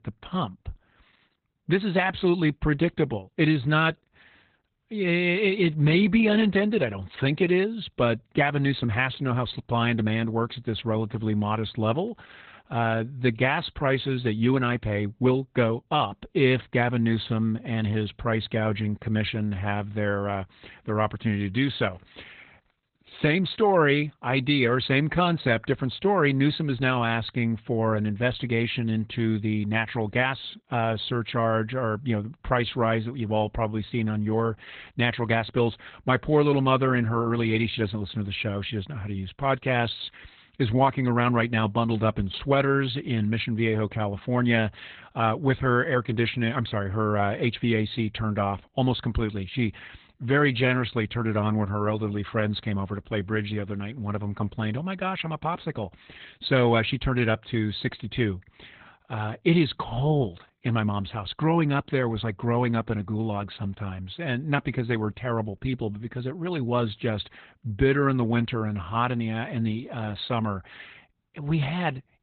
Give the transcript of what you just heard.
the pump. this is absolutely predictable. it is not. It may be unintended. I don't think it is, but Gavin Newsom has to know how supply and demand works at this relatively modest level. Uh, the gas prices that you and I pay will go up if Gavin Newsom and his price gouging commission have their uh, their opportunity to do so. Same story, idea, or same concept, different story. Newsom is now asking for an investigation into the natural gas uh, surcharge or, you know, the price rise that you've all probably seen on your natural gas bills. My poor little mother in her early 80s, she doesn't listen to the show. She doesn't know how to use podcasts, is walking around right now bundled up in sweaters in Mission Viejo, California, uh, with her air conditioning—I'm sorry, her uh, HVAC turned off almost completely. She— very generously turned it on when her elderly friends came over to play bridge the other night, and one of them complained, "Oh my gosh, I'm a popsicle!" So uh, she turned it up to 62. Uh, it is cold in my mom's house. Growing up there was like growing up in a gulag sometimes, and not because they were terrible people, but because it really was just bitter in the winter and hot in the uh, in the uh, summer. We had